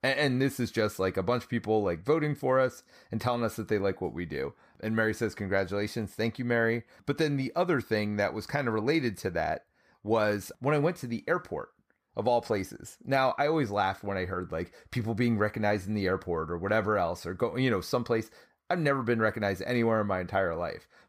and this is just like a bunch of people like voting for us and telling us that they like what we do. And Mary says, Congratulations. Thank you, Mary. But then the other thing that was kind of related to that was when I went to the airport of all places. Now, I always laugh when I heard like people being recognized in the airport or whatever else or going, you know, someplace. I've never been recognized anywhere in my entire life.